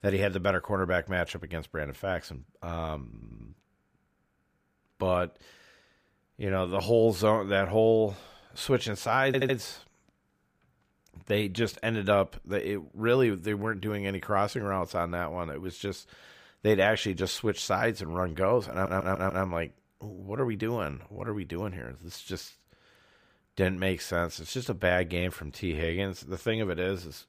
he had the better cornerback matchup against Brandon Faxon. Um, but you know the whole zone, that whole switch in sides, they just ended up. It really they weren't doing any crossing routes on that one. It was just they'd actually just switch sides and run goes. And I'm like, what are we doing? What are we doing here? This is just didn't make sense. It's just a bad game from T. Higgins. The thing of it is, is